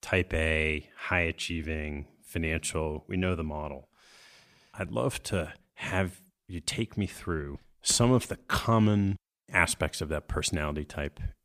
type A, high achieving, financial. We know the model. I'd love to have you take me through some of the common Aspects of that personality type,